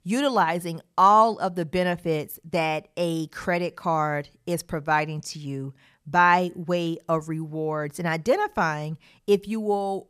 utilizing all of the benefits that a credit card is providing to you by way of rewards and identifying if you will